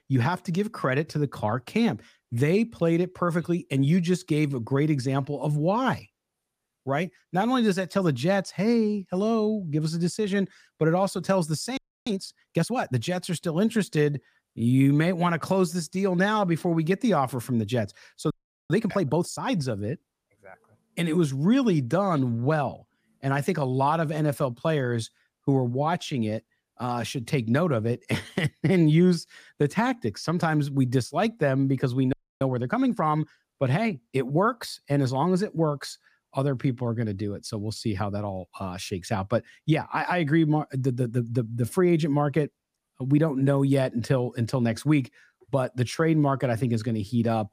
You have to give credit to the Carr camp. They played it perfectly and you just gave a great example of why. Right? Not only does that tell the Jets, "Hey, hello, give us a decision," but it also tells the Saints, "Guess what? The Jets are still interested. You may want to close this deal now before we get the offer from the Jets." So they can play both sides of it. And it was really done well. And I think a lot of NFL players who are watching it uh, should take note of it and, and use the tactics. Sometimes we dislike them because we know where they're coming from, but hey, it works. And as long as it works, other people are going to do it. So we'll see how that all uh, shakes out. But yeah, I, I agree. Mar- the, the, the, the free agent market, we don't know yet until until next week, but the trade market, I think, is going to heat up